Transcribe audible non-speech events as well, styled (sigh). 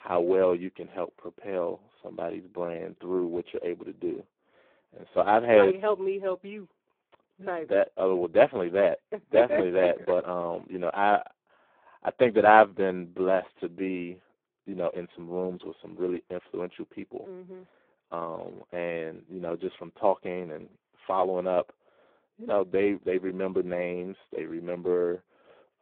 how well you can help propel somebody's brand through what you're able to do. And so I've had like help me help you type that. Oh, well, definitely that, definitely (laughs) that. But um, you know, I I think that I've been blessed to be you know in some rooms with some really influential people. Mm-hmm. Um, and you know, just from talking and following up, you know they they remember names, they remember